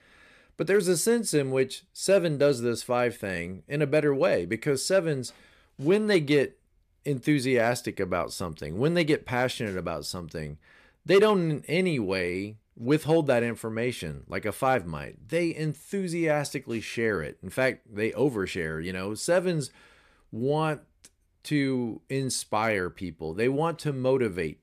But there's a sense in which seven does this five thing in a better way because sevens when they get enthusiastic about something. When they get passionate about something, they don't in any way withhold that information like a five might. They enthusiastically share it. In fact, they overshare. you know, sevens want to inspire people. they want to motivate